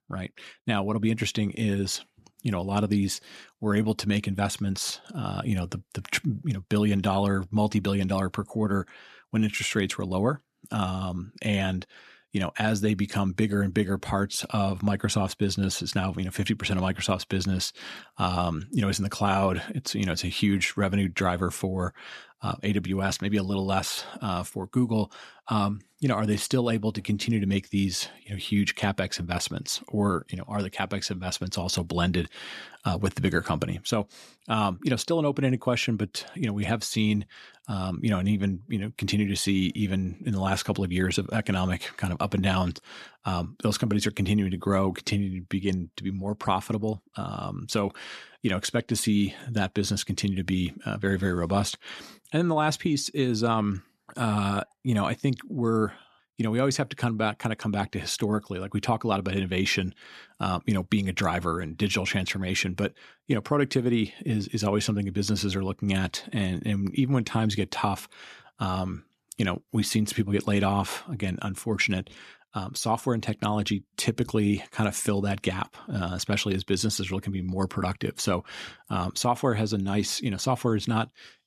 right now. What'll be interesting is, you know, a lot of these were able to make investments. Uh, you know, the the you know billion dollar, multi billion dollar per quarter when interest rates were lower. Um, and you know, as they become bigger and bigger parts of Microsoft's business, it's now you know fifty percent of Microsoft's business. Um, you know, is in the cloud. It's you know, it's a huge revenue driver for. Uh, AWS, maybe a little less uh, for Google. Um, you know, are they still able to continue to make these you know, huge capex investments, or you know, are the capex investments also blended uh, with the bigger company? So, um, you know, still an open-ended question. But you know, we have seen, um, you know, and even you know, continue to see even in the last couple of years of economic kind of up and down. Um, those companies are continuing to grow, continue to begin to be more profitable. Um, so, you know, expect to see that business continue to be uh, very, very robust. And then the last piece is, um, uh, you know, I think we're, you know, we always have to come back, kind of come back to historically. Like we talk a lot about innovation, uh, you know, being a driver and digital transformation, but, you know, productivity is, is always something that businesses are looking at. And, and even when times get tough, um, you know, we've seen some people get laid off. Again, unfortunate. Um, software and technology typically kind of fill that gap, uh, especially as businesses really can be more productive. So, um, software has a nice, you know, software is not